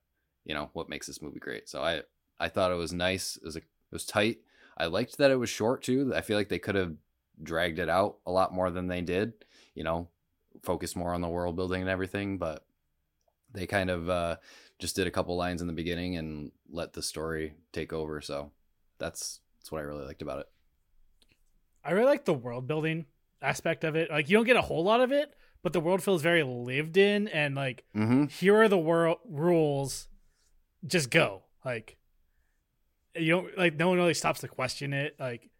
you know, what makes this movie great. So I, I thought it was nice, it was, a, it was tight. I liked that it was short too. I feel like they could have dragged it out a lot more than they did. You know, focus more on the world building and everything, but. They kind of uh, just did a couple lines in the beginning and let the story take over. So that's that's what I really liked about it. I really like the world building aspect of it. Like you don't get a whole lot of it, but the world feels very lived in. And like mm-hmm. here are the world rules. Just go. Like you don't like no one really stops to question it. Like